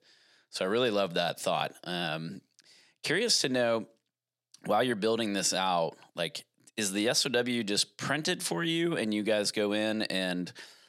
So I really love that thought. Um, curious to know while you're building this out like is the sow just printed for you and you guys go in and